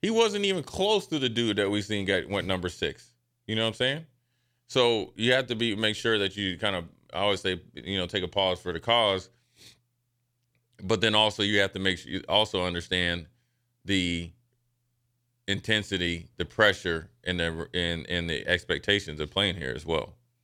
He wasn't even close to the dude that we seen get went number six. You know what I'm saying? So you have to be make sure that you kind of I always say you know take a pause for the cause. But then also you have to make sure you also understand the intensity, the pressure, and the and, and the expectations of playing here as well.